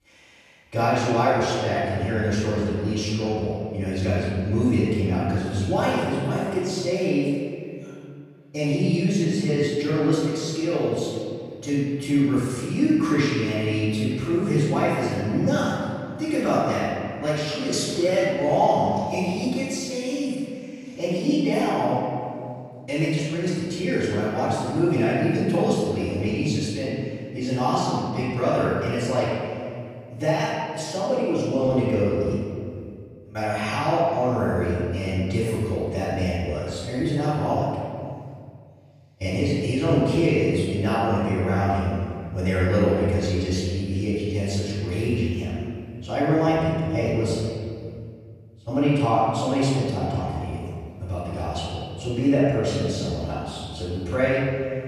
Guys who I respect and hearing their stories like Lee Strobel. You know, he's got his movie that came out because of his wife. His wife gets saved. And he uses his journalistic skills to to refute Christianity to prove his wife is a nut. Think about that. Like she is dead wrong. And he gets saved. And he now, I mean, just brings to tears when I watched his movie. And I even told us to Lee. I mean, he's just been, he's an awesome big brother. And it's like that. Somebody was willing to go to Lee, no matter how honorary and difficult that man was. Man, he's an alcoholic, and his his own kids did not want to be around him when they were little because he just he he had, he had such rage in him. So I remind people, hey, listen, somebody talk, somebody spent time talking to you about the gospel. So be that person to someone else. So we pray.